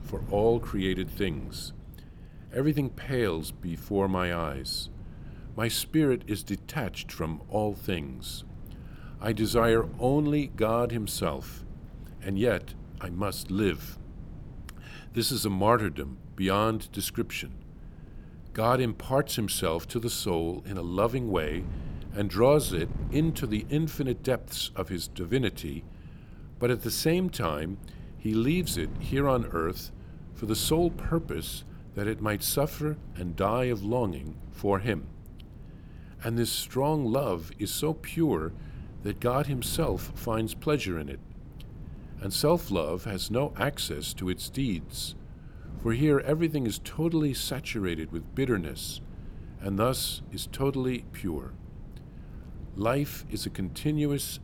for all created things. Everything pales before my eyes. My spirit is detached from all things. I desire only God Himself, and yet I must live. This is a martyrdom beyond description. God imparts Himself to the soul in a loving way and draws it into the infinite depths of His divinity, but at the same time, He leaves it here on earth for the sole purpose that it might suffer and die of longing for Him. And this strong love is so pure that God Himself finds pleasure in it. And self love has no access to its deeds, for here everything is totally saturated with bitterness, and thus is totally pure. Life is a continuous